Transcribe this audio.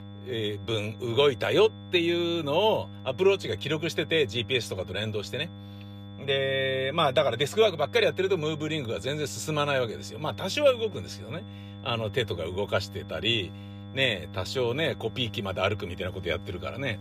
ー分動いたよっていうのをアップルウォッチが記録してて GPS とかと連動してね。で、まあ、だからデスクワークばっかりやってると、ムーブリングが全然進まないわけですよ。まあ、多少は動くんですけどね。あの、手とか動かしてたり、ね、多少ね、コピー機まで歩くみたいなことやってるからね。